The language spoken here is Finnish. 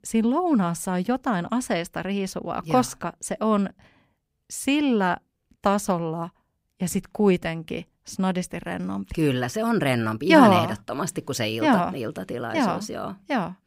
siinä lounaassa on jotain aseista riisua, joo. koska se on sillä tasolla ja sitten kuitenkin snodisti rennompi. Kyllä, se on rennompi ihan ehdottomasti kuin se ilta, joo. iltatilaisuus. Joo. Joo.